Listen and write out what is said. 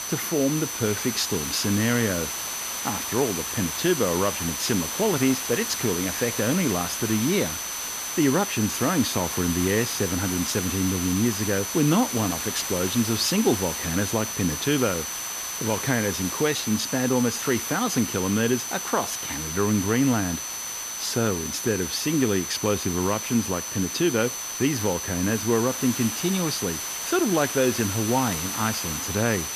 to form the perfect storm scenario. After all, the Pinatubo eruption had similar qualities, but its cooling effect only lasted a year. The eruptions throwing sulphur in the air 717 million years ago were not one-off explosions of single volcanoes like Pinatubo. The volcanoes in question spanned almost 3,000 kilometres across Canada and Greenland. So instead of singularly explosive eruptions like Pinatubo, these volcanoes were erupting continuously. Sort of like those in Hawaii and Iceland today.